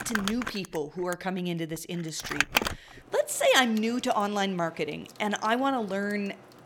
to new people who are coming into this industry. Let's say I'm new to online marketing and I want to learn,